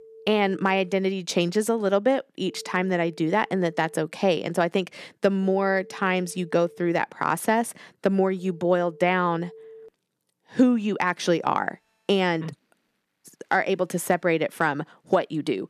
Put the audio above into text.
and my identity changes a little bit each time that i do that and that that's okay and so i think the more times you go through that process the more you boil down who you actually are and are able to separate it from what you do